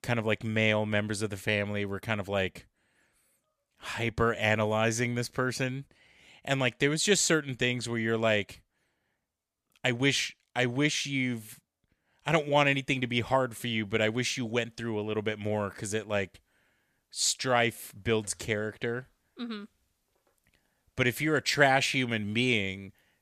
kind of like male members of the family were kind of like hyper analyzing this person. And like, there was just certain things where you're like, I wish, I wish you've, I don't want anything to be hard for you, but I wish you went through a little bit more because it like strife builds character. Mm hmm. But if you're a trash human being,